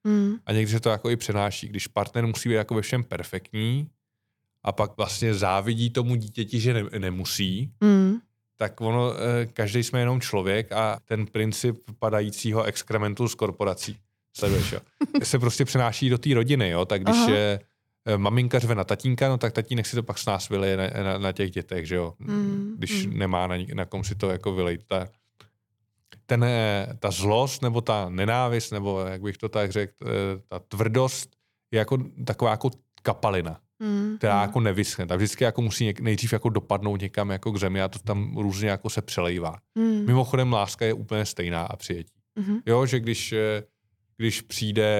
Mm. A někdy se to jako i přenáší, když partner musí být jako ve všem perfektní a pak vlastně závidí tomu dítěti, že ne- nemusí, mm. tak ono, každý jsme jenom člověk a ten princip padajícího excrementu z korporací, sleduješ, se prostě přenáší do té rodiny, jo, tak když Aha. je maminka řve na tatínka, no tak tatínek si to pak s nás vyleje na, na, na těch dětech, že jo, mm. když mm. nemá na, na kom si to jako vylejte ten, ta zlost nebo ta nenávist, nebo jak bych to tak řekl, ta tvrdost je jako taková jako kapalina, mm-hmm. která jako nevyschne. Ta vždycky jako musí nejdřív jako dopadnout někam jako k zemi a to tam různě jako se přelejvá. Mm-hmm. Mimochodem láska je úplně stejná a přijetí. Mm-hmm. Jo, že když, když přijde